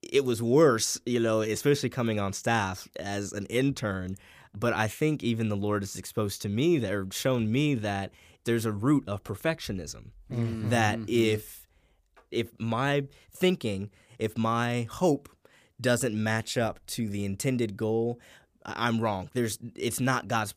it was worse, you know, especially coming on staff as an intern, but I think even the lord has exposed to me that or shown me that there's a root of perfectionism mm-hmm. that mm-hmm. if if my thinking, if my hope doesn't match up to the intended goal, I'm wrong. There's it's not god's